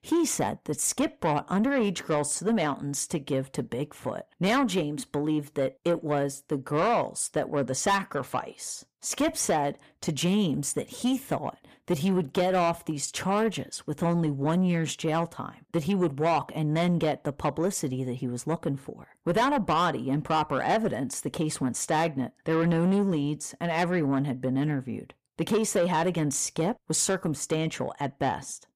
he said that Skip brought underage girls to the mountains to give to Bigfoot. Now James believed that it was the girls that were the sacrifice. Skip said to James that he thought that he would get off these charges with only 1 year's jail time, that he would walk and then get the publicity that he was looking for. Without a body and proper evidence, the case went stagnant. There were no new leads and everyone had been interviewed. The case they had against Skip was circumstantial at best.